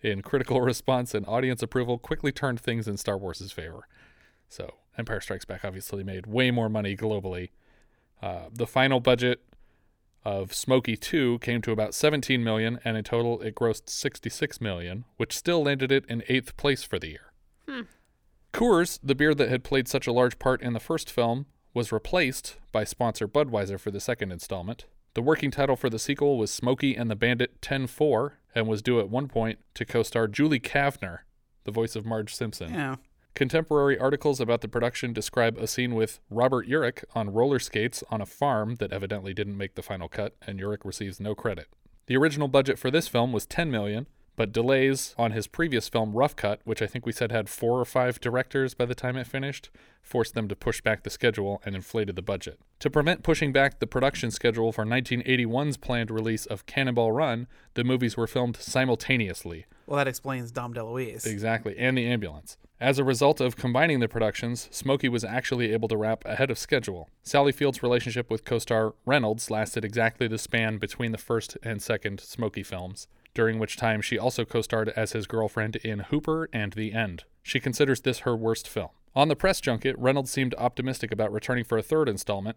in critical response and audience approval quickly turned things in Star Wars' favor. So, Empire Strikes Back obviously made way more money globally. Uh, the final budget of Smokey 2 came to about 17 million, and in total, it grossed 66 million, which still landed it in eighth place for the year. Hmm. Coors, the beer that had played such a large part in the first film, was replaced by sponsor Budweiser for the second installment the working title for the sequel was smoky and the bandit 10-4 and was due at one point to co-star julie kavner the voice of marge simpson yeah. contemporary articles about the production describe a scene with robert yurick on roller skates on a farm that evidently didn't make the final cut and yurick receives no credit the original budget for this film was 10 million but delays on his previous film Rough Cut, which I think we said had four or five directors by the time it finished, forced them to push back the schedule and inflated the budget. To prevent pushing back the production schedule for 1981's planned release of Cannonball Run, the movies were filmed simultaneously. Well, that explains Dom DeLuise. Exactly, and the ambulance. As a result of combining the productions, Smokey was actually able to wrap ahead of schedule. Sally Field's relationship with co-star Reynolds lasted exactly the span between the first and second Smokey films. During which time she also co starred as his girlfriend in Hooper and the End. She considers this her worst film. On the press junket, Reynolds seemed optimistic about returning for a third